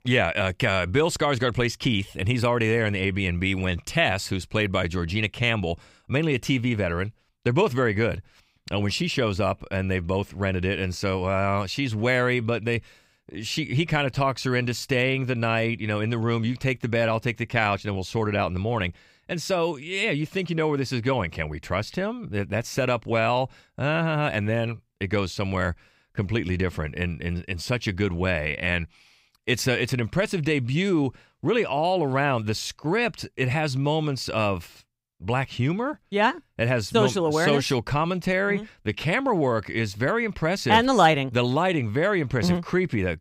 Yeah. Uh, Bill Skarsgård plays Keith, and he's already there in the Airbnb when Tess, who's played by Georgina Campbell, mainly a TV veteran, they're both very good. And When she shows up, and they've both rented it, and so uh, she's wary, but they. She he kind of talks her into staying the night, you know, in the room. You take the bed, I'll take the couch, and then we'll sort it out in the morning. And so, yeah, you think you know where this is going? Can we trust him? That's set up well, uh, and then it goes somewhere completely different, in in in such a good way. And it's a it's an impressive debut, really, all around. The script it has moments of. Black humor. Yeah. It has social, mo- awareness. social commentary. Mm-hmm. The camera work is very impressive. And the lighting. The lighting, very impressive. Mm-hmm. Creepy. The